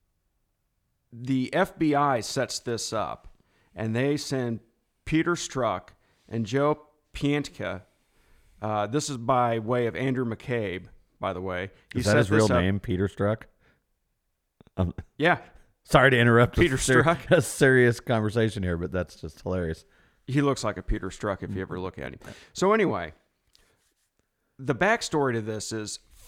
the FBI sets this up and they send Peter Strzok and Joe Piantka. Uh, this is by way of Andrew McCabe, by the way. He is that set his this real up, name, Peter Strzok? I'm yeah sorry to interrupt peter ser- struck a serious conversation here but that's just hilarious he looks like a peter struck if you ever look at him so anyway the backstory to this is